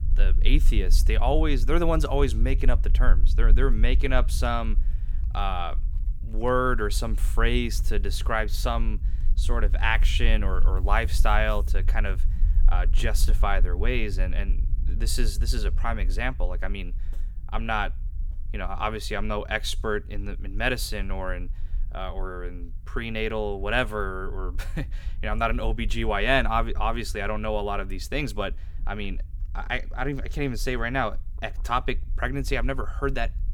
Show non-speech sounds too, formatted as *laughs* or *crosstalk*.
the atheists they always they're the ones always making up the terms they're they're making up some uh, word or some phrase to describe some sort of action or or lifestyle to kind of uh, justify their ways, and, and this is this is a prime example. Like, I mean, I'm not, you know, obviously I'm no expert in the, in medicine or in uh, or in prenatal whatever, or *laughs* you know, I'm not an OBGYN. Ob- obviously, I don't know a lot of these things, but I mean, I I, don't even, I can't even say right now ectopic pregnancy. I've never heard that